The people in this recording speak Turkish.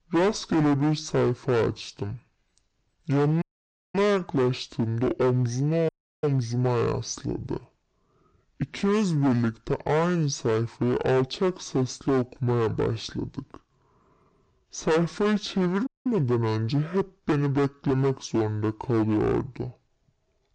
Rastgele bir sayfa açtım. Yanına yaklaştığımda omzunu omzuma yasladı. İkimiz birlikte aynı sayfayı alçak sesle okumaya başladık. Sayfayı çevirmeden önce hep beni beklemek zorunda kalıyordu.